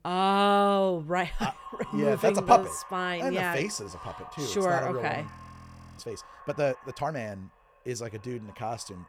Oh right, uh, right. yeah, moving that's a puppet. Fine, yeah, the face is a puppet too. Sure, it's not a real okay. Face. But the the tar man is like a dude in a costume